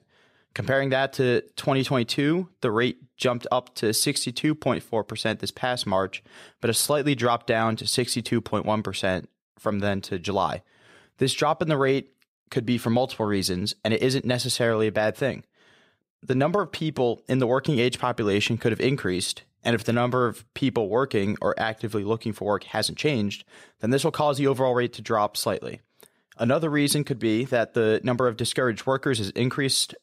Comparing that to twenty twenty two, the rate jumped up to sixty-two point four percent this past March, but a slightly dropped down to sixty-two point one percent from then to July. This drop in the rate could be for multiple reasons, and it isn't necessarily a bad thing. The number of people in the working age population could have increased, and if the number of people working or actively looking for work hasn't changed, then this will cause the overall rate to drop slightly. Another reason could be that the number of discouraged workers has increased,